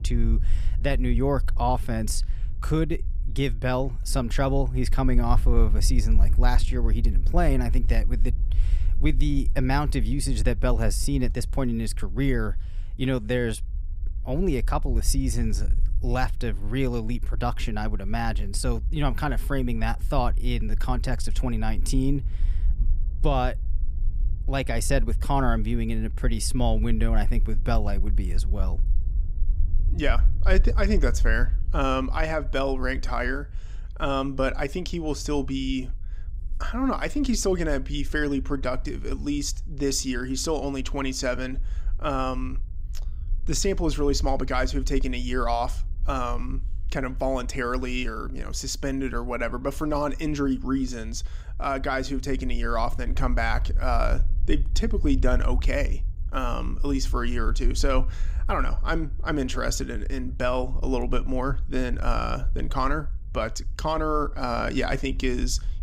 to that new york offense could give bell some trouble he's coming off of a season like last year where he didn't play and i think that with the with the amount of usage that bell has seen at this point in his career you know there's only a couple of seasons Left of real elite production, I would imagine. So, you know, I'm kind of framing that thought in the context of 2019. But like I said, with Connor, I'm viewing it in a pretty small window. And I think with Bell, I would be as well. Yeah, I, th- I think that's fair. Um, I have Bell ranked higher, um, but I think he will still be, I don't know, I think he's still going to be fairly productive, at least this year. He's still only 27. Um, the sample is really small, but guys who have taken a year off um, kind of voluntarily or, you know, suspended or whatever, but for non-injury reasons, uh, guys who've taken a year off then come back, uh, they've typically done okay. Um, at least for a year or two. So I don't know, I'm, I'm interested in, in bell a little bit more than, uh, than Connor, but Connor, uh, yeah, I think is